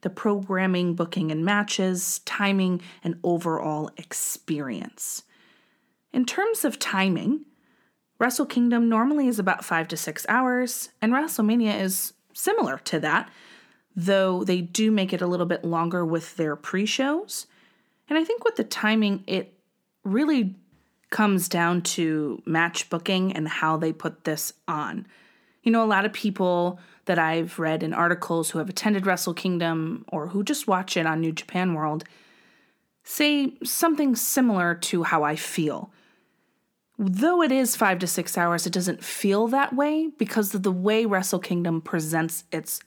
the programming, booking, and matches, timing, and overall experience. In terms of timing, Wrestle Kingdom normally is about five to six hours, and WrestleMania is similar to that. Though they do make it a little bit longer with their pre shows. And I think with the timing, it really comes down to match booking and how they put this on. You know, a lot of people that I've read in articles who have attended Wrestle Kingdom or who just watch it on New Japan World say something similar to how I feel. Though it is five to six hours, it doesn't feel that way because of the way Wrestle Kingdom presents its.